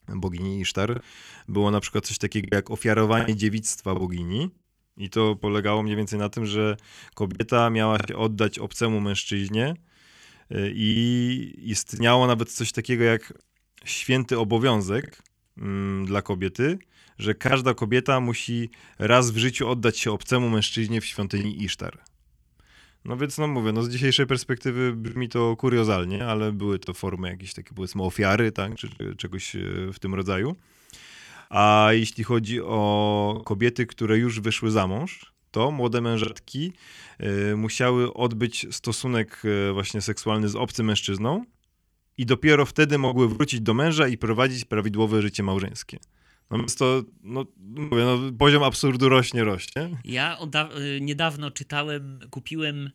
Bogini Isztar. Było na przykład coś takiego jak ofiarowanie dziewictwa bogini i to polegało mniej więcej na tym, że kobieta miała się oddać obcemu mężczyźnie i istniało nawet coś takiego jak święty obowiązek dla kobiety, że każda kobieta musi raz w życiu oddać się obcemu mężczyźnie w świątyni Isztar. No więc no mówię, no z dzisiejszej perspektywy brzmi to kuriozalnie, ale były to formy jakieś takie były ofiary, tak, czy, czy czegoś w tym rodzaju. A jeśli chodzi o kobiety, które już wyszły za mąż, to młode mężatki musiały odbyć stosunek właśnie seksualny z obcym mężczyzną i dopiero wtedy mogły wrócić do męża i prowadzić prawidłowe życie małżeńskie. No więc to, no mówię, no, poziom absurdu rośnie, rośnie. Ja odda- niedawno czytałem, kupiłem